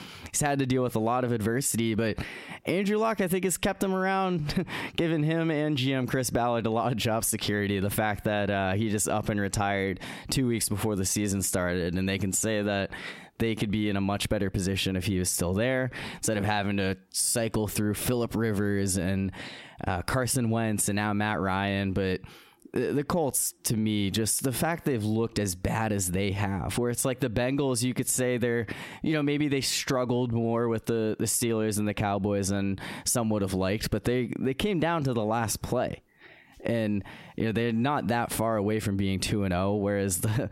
He's had to deal with a lot of adversity, but Andrew Luck, I think has kept him around, giving him and GM Chris Ballard a lot of job security. The fact that uh, he just up and retired two weeks before the season started, and they can say that they could be in a much better position if he was still there, instead of having to cycle through Philip Rivers and uh, Carson Wentz and now Matt Ryan. But the Colts, to me, just the fact they've looked as bad as they have, where it's like the Bengals—you could say they're, you know, maybe they struggled more with the the Steelers and the Cowboys than some would have liked, but they they came down to the last play and. You know, they're not that far away from being two and zero, whereas the